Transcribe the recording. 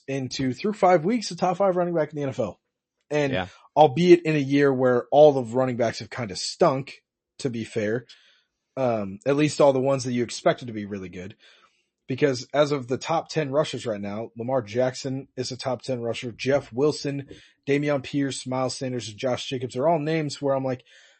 into, through five weeks, a top five running back in the NFL. And yeah. albeit in a year where all the running backs have kind of stunk, to be fair, um, at least all the ones that you expected to be really good, because as of the top 10 rushers right now, Lamar Jackson is a top 10 rusher, Jeff Wilson, Damian Pierce, Miles Sanders, and Josh Jacobs are all names where I'm like,